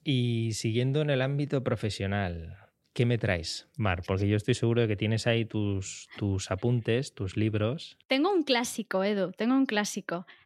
Y siguiendo en el ámbito profesional. ¿Qué me traes, Mar? Porque yo estoy seguro de que tienes ahí tus, tus apuntes, tus libros. Tengo un clásico, Edo, tengo un clásico.